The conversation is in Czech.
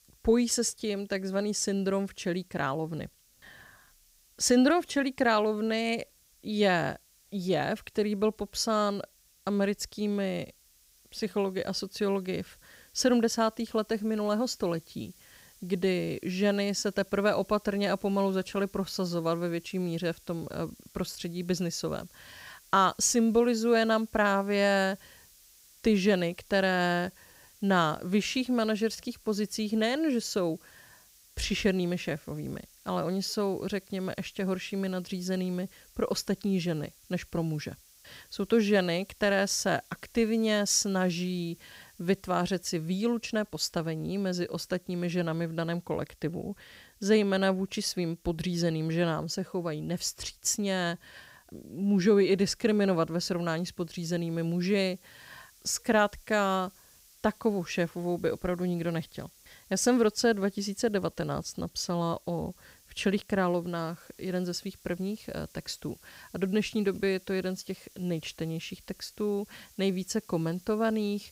pojí se s tím takzvaný syndrom včelí královny. Syndrom včelí královny je jev, který byl popsán americkými psychologi a sociologi v 70. letech minulého století, kdy ženy se teprve opatrně a pomalu začaly prosazovat ve větší míře v tom prostředí biznisovém. A symbolizuje nám právě ty ženy, které na vyšších manažerských pozicích že jsou příšernými šéfovými, ale oni jsou, řekněme, ještě horšími nadřízenými pro ostatní ženy než pro muže. Jsou to ženy, které se aktivně snaží vytvářet si výlučné postavení mezi ostatními ženami v daném kolektivu, zejména vůči svým podřízeným ženám se chovají nevstřícně, můžou ji i diskriminovat ve srovnání s podřízenými muži. Zkrátka Takovou šéfovou by opravdu nikdo nechtěl. Já jsem v roce 2019 napsala o včelích královnách jeden ze svých prvních textů. A do dnešní doby je to jeden z těch nejčtenějších textů, nejvíce komentovaných